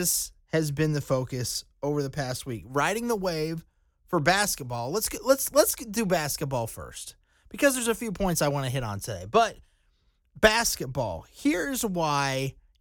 has been the focus over the past week riding the wave for basketball, let's let's let's do basketball first because there's a few points I want to hit on today. But basketball, here's why